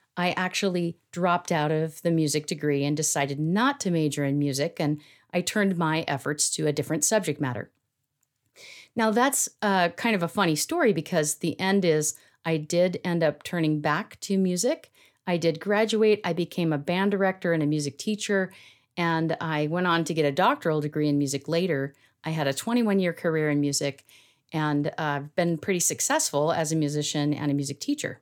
I actually dropped out of the music degree and decided not to major in music and I turned my efforts to a different subject matter. Now that's a uh, kind of a funny story because the end is I did end up turning back to music. I did graduate, I became a band director and a music teacher and I went on to get a doctoral degree in music later. I had a 21-year career in music and I've uh, been pretty successful as a musician and a music teacher.